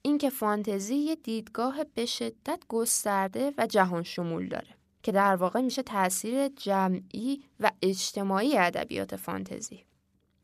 اینکه فانتزی دیدگاه به شدت گسترده و جهان شمول داره که در واقع میشه تاثیر جمعی و اجتماعی ادبیات فانتزی